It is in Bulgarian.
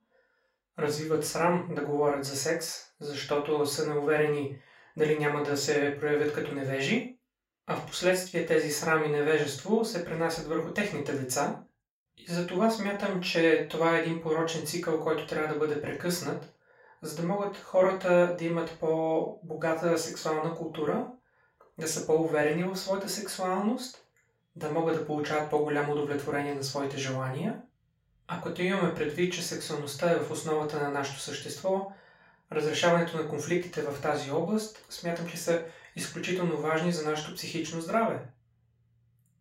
Развиват срам да говорят за секс, защото са неуверени дали няма да се проявят като невежи а в последствие тези срами вежество се пренасят върху техните деца. И за това смятам, че това е един порочен цикъл, който трябва да бъде прекъснат, за да могат хората да имат по-богата сексуална култура, да са по-уверени в своята сексуалност, да могат да получават по-голямо удовлетворение на своите желания. Ако те имаме предвид, че сексуалността е в основата на нашето същество, Разрешаването на конфликтите в тази област смятам, че са изключително важни за нашето психично здраве.